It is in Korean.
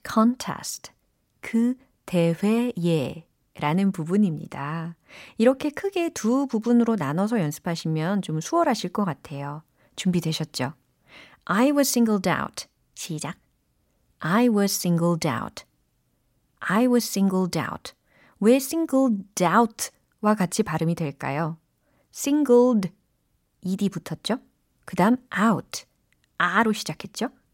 contest. 그 대회에. 라는 부분입니다. 이렇게 크게 두 부분으로 나눠서 연습하시면 좀 수월하실 것 같아요. 준비되셨죠? I was singled out. 시작. I was singled out. I was singled out. 왜 singled out 와 같이 발음이 될까요? singled. ED 붙었죠? 그 다음 out. 아로 시작했죠?